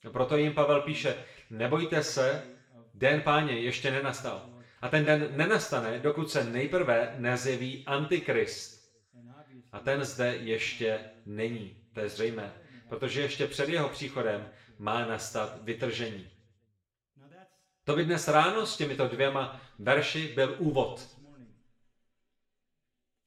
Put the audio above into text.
A proto jim Pavel píše: nebojte se, den páně ještě nenastal. A ten den nenastane, dokud se nejprve nezjeví Antikrist. A ten zde ještě není, to je zřejmé, protože ještě před jeho příchodem má nastat vytržení. To by dnes ráno s těmito dvěma verši byl úvod.